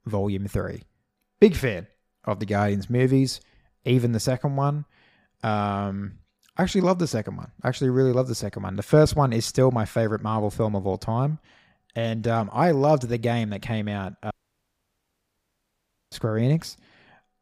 Volume Three. Big fan. Of the Guardians movies, even the second one, um, I actually love the second one. I Actually, really love the second one. The first one is still my favorite Marvel film of all time, and um, I loved the game that came out uh, uh, Square Enix.